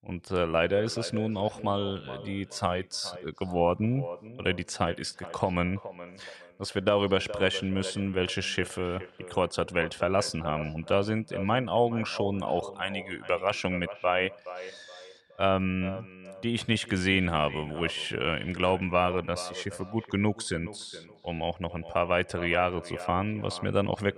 Und äh, leider ist es nun auch mal die Zeit geworden oder die Zeit ist gekommen dass wir darüber sprechen müssen, welche Schiffe die Kreuzfahrtwelt verlassen haben. Und da sind in meinen Augen schon auch einige Überraschungen mit bei, ähm, die ich nicht gesehen habe, wo ich äh, im Glauben war, dass die Schiffe gut genug sind, um auch noch ein paar weitere Jahre zu fahren, was mir dann auch